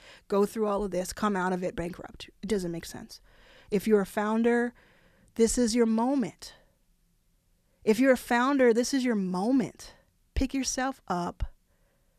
go through all of this, come out of it bankrupt. It doesn't make sense. If you're a founder, this is your moment. If you're a founder, this is your moment. Pick yourself up,